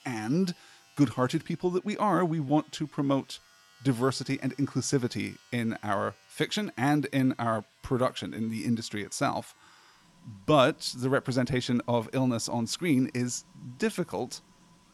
And good hearted people that we are, we want to promote diversity and inclusivity in our fiction and in our production in the industry itself. But the representation of illness on screen is difficult